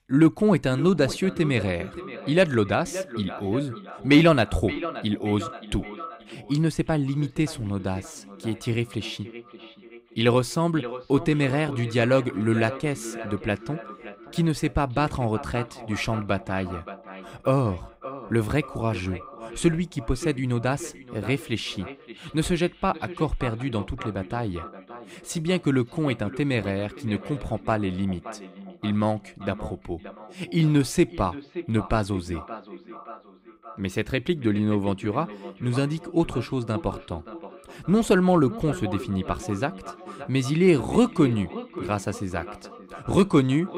le con est un audacieux téméraire. Il a de l'audace, il ose, mais il en a trop, il ose tout. Il ne sait pas limiter son audace, qui est irréfléchie. Il ressemble au téméraire du dialogue Le laquaisse de Platon, qui ne sait pas battre en retraite du champ de bataille. Or, le vrai courageux, celui qui possède une audace réfléchie, ne se jette pas à corps perdu dans toutes les batailles. Si bien que le con est un téméraire qui ne comprend pas les limites, il manque d'à-propos. Il ne sait pas ne pas oser. Mais cette réplique de Lino Ventura nous indique autre chose d'important. Non seulement le con se définit par ses actes, mais il est reconnu grâce à ses actes, reconnu